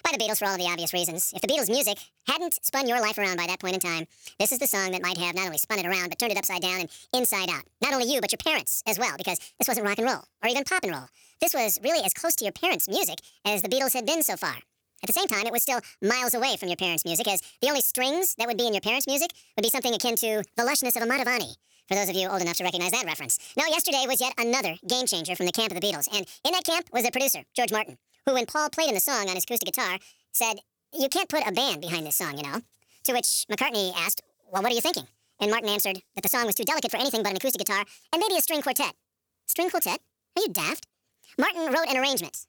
by the Beatles for all of the obvious reasons. If the Beatles' music hadn't spun your life around by that point in time, this is the song that might have not only spun it around, but turned it upside down and inside out. Not only you, but your parents as well, because this wasn't rock and roll or even pop and roll. This was really as close to your parents' music as the Beatles had been so far. At the same time, it was still miles away from your parents' music, as the only strings that would be in your parents' music would be something akin to the lushness of a Madhavani, for those of you old enough to recognize that reference. No, yesterday was yet another game-changer from the camp of the Beatles. And in that camp was their producer, George Martin, who, when Paul played him the song on his acoustic guitar, said... You can't put a band behind this song, you know. To which McCartney asked, "Well, what are you thinking?" And Martin answered that the song was too delicate for anything but an acoustic guitar and maybe a string quartet. String quartet? Are you daft? Martin wrote an arrangement